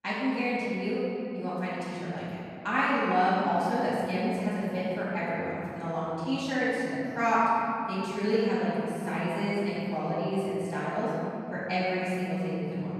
I can guarantee you, you won't find a t shirt like it. I love also that Skims has a fit for everyone from the long t shirts to the cropped. They truly have like sizes and qualities and styles for every single thing you could want